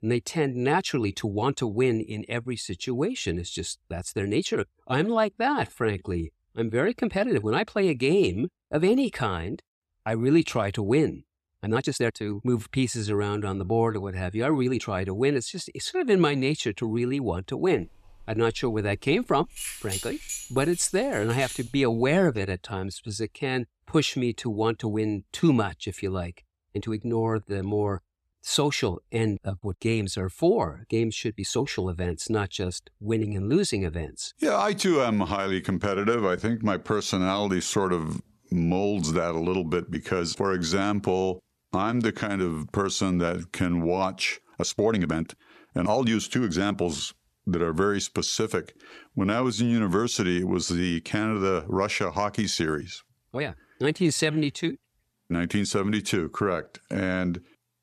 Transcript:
and they tend naturally to want to win in every situation. It's just that's their nature. I'm like that, frankly. I'm very competitive. When I play a game of any kind, I really try to win. I'm not just there to move pieces around on the board or what have you. I really try to win. It's just it's sort of in my nature to really want to win. I'm not sure where that came from, frankly, but it's there. And I have to be aware of it at times because it can push me to want to win too much, if you like, and to ignore the more social end of what games are for. Games should be social events, not just winning and losing events. Yeah. I too am highly competitive. I think my personality sort of. Molds that a little bit because, for example, I'm the kind of person that can watch a sporting event. And I'll use two examples that are very specific. When I was in university, it was the Canada Russia hockey series. Oh, yeah. 1972. 1972, correct. And